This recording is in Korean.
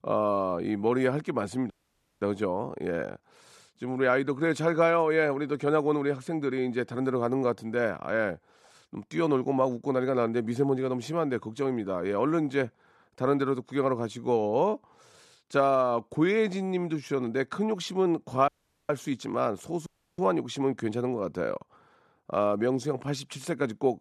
어~ 이 머리에 할게 많습니다 그죠 예 지금 우리 아이도 그래 잘 가요 예 우리도 견학원 우리 학생들이 이제 다른 데로 가는 것 같은데 아예 뛰어놀고 막 웃고 난리가 나는데 미세먼지가 너무 심한데 걱정입니다 예 얼른 이제 다른 데로도 구경하러 가시고 자 고혜진님도 주셨는데 큰 욕심은 과할 수 있지만 소소한 욕심은 괜찮은 것 같아요. 아 명수 형 87세까지 꼭